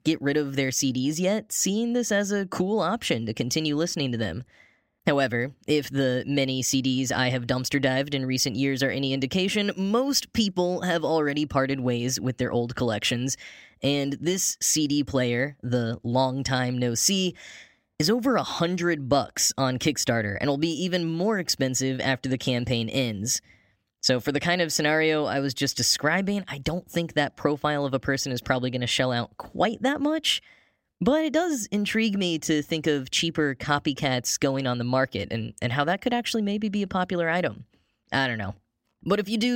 get rid of their CDs yet seeing this as a cool option to continue listening to them. However, if the many CDs I have dumpster dived in recent years are any indication, most people have already parted ways with their old collections. And this CD player, the longtime no see, is over a hundred bucks on Kickstarter and will be even more expensive after the campaign ends. So, for the kind of scenario I was just describing, I don't think that profile of a person is probably going to shell out quite that much. But it does intrigue me to think of cheaper copycats going on the market and, and how that could actually maybe be a popular item. I don't know. But if you do